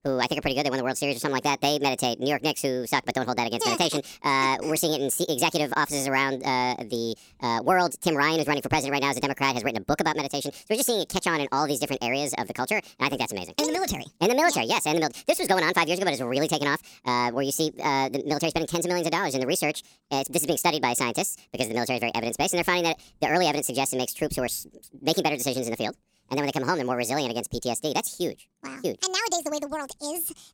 who i think are pretty good they won the world series or something like that they meditate new york knicks who suck but don't hold that against yeah. meditation uh, uh-huh. we're seeing it in C- executive offices around uh, the uh, world. Tim Ryan, who's running for president right now as a Democrat, has written a book about meditation. So we're just seeing it catch on in all these different areas of the culture. And I think that's amazing. And the military. And the military, yeah. yes. And the military. This was going on five years ago, but it's really taken off uh, where you see uh, the military spending tens of millions of dollars in the research. It's, this is being studied by scientists because the military is very evidence based. And they're finding that the early evidence suggests it makes troops who are s- making better decisions in the field and then when they come home they're more resilient against PTSD. That's huge. Wow. Huge. And nowadays the way the world is,